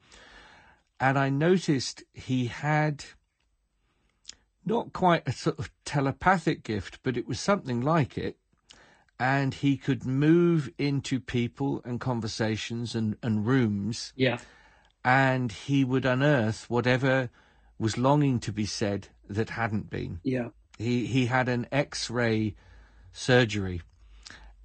And I noticed he had not quite a sort of telepathic gift, but it was something like it. And he could move into people and conversations and, and rooms. Yeah. And he would unearth whatever. Was longing to be said that hadn't been. Yeah. He he had an X-ray surgery,